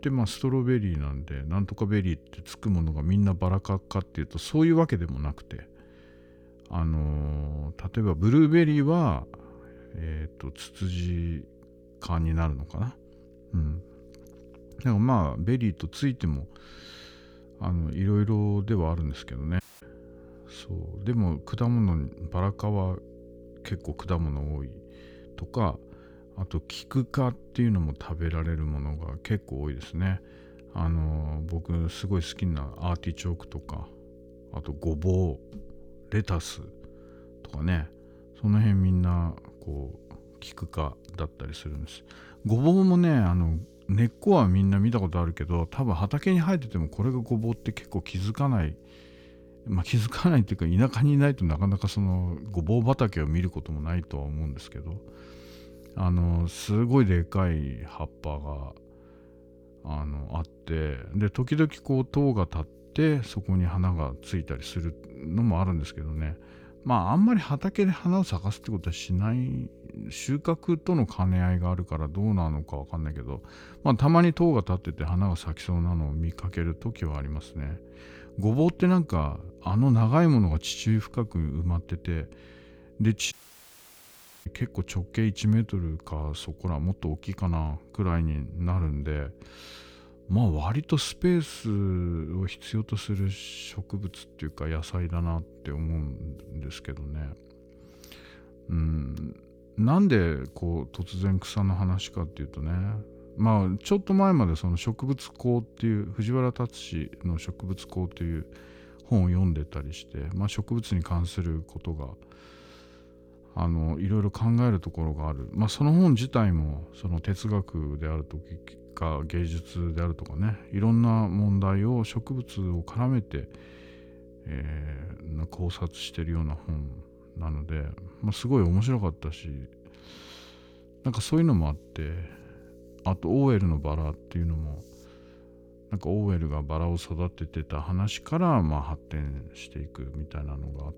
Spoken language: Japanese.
て、まあ、ストロベリーなんでなんとかベリーってつくものがみんなバラ科かっていうとそういうわけでもなくてあのー、例えばブルーベリーはえー、とツツジ科になるのかなだからまあベリーとついてもいろいろではあるんですけどねそうでも果物バラ科は結構果物多いとかあとキク科っていうのも食べられるものが結構多いですねあの僕すごい好きなアーティチョークとかあとゴボウレタスとかねその辺みんなこう。聞くかだったりすするんですごぼうもねあの根っこはみんな見たことあるけど多分畑に生えててもこれがごぼうって結構気づかないまあ気づかないっていうか田舎にいないとなかなかそのごぼう畑を見ることもないとは思うんですけどあのすごいでかい葉っぱがあ,のあってで時々こう塔が立ってそこに花がついたりするのもあるんですけどね。まあ、あんまり畑で花を咲かすってことはしない収穫との兼ね合いがあるからどうなのかわかんないけどまあたまに塔が立ってて花が咲きそうなのを見かける時はありますねごぼうってなんかあの長いものが地中深く埋まっててで地結構直径1メートルかそこらもっと大きいかなくらいになるんでまあ、割とスペースを必要とする植物っていうか野菜だなって思うんですけどねうんなんでこう突然草の話かっていうとねまあちょっと前までその植物工っていう藤原達の植物工っていう本を読んでたりして、まあ、植物に関することがあのいろいろ考えるところがある、まあ、その本自体もその哲学であるとき芸術であるとかねいろんな問題を植物を絡めて、えー、な考察してるような本なので、まあ、すごい面白かったしなんかそういうのもあってあと「オーエルのバラ」っていうのもなんかオーエルがバラを育ててた話からまあ発展していくみたいなのがあ